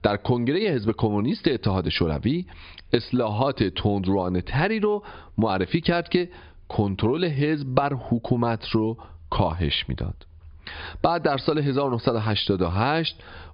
در کنگره حزب کمونیست اتحاد شوروی اصلاحات تندروانه تری رو معرفی کرد که کنترل حزب بر حکومت رو کاهش میداد. بعد در سال